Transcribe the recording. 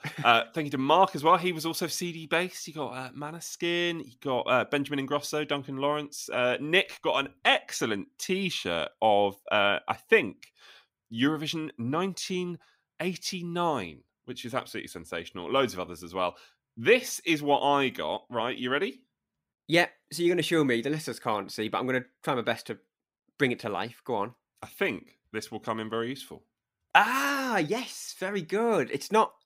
Uh, thank you to Mark as well. He was also CD based. He got uh mana skin. He got uh, Benjamin Ingrosso, Duncan Lawrence. Uh, Nick got an excellent T-shirt of uh, I think Eurovision nineteen eighty nine, which is absolutely sensational. Loads of others as well. This is what I got. Right, you ready? Yeah. So you're going to show me. The listeners can't see, but I'm going to try my best to bring it to life. Go on. I think this will come in very useful. Ah, yes, very good. It's not